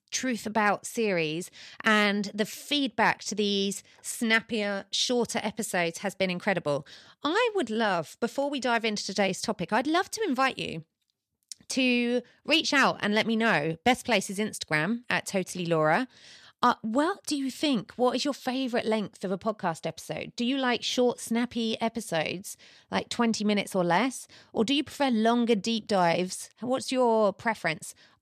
truth about series and the feedback to these snappier, shorter episodes has been incredible. I would love, before we dive into today's topic, I'd love to invite you to reach out and let me know. Best place is Instagram at totally Laura. Uh, what do you think? What is your favorite length of a podcast episode? Do you like short, snappy episodes, like 20 minutes or less? Or do you prefer longer, deep dives? What's your preference?